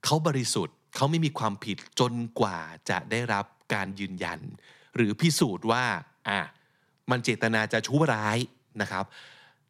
เขาบริสุทธิ์เขาไม่มีความผิดจนกว่าจะได้รับการยืนยันหรือพิสูจน์ว่ามันเจตนาจะชั่วร้ายนะครับ